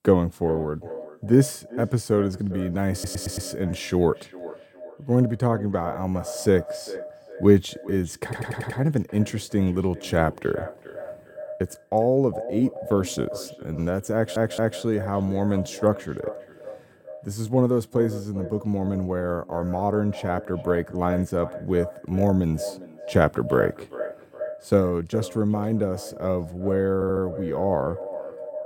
going forward. This episode is going to be nice and short. We're going to be talking about Alma 6, which is kind of an interesting little chapter it's all of eight verses and that's actually how mormon structured it this is one of those places in the book of mormon where our modern chapter break lines up with mormon's chapter break so just remind us of where we are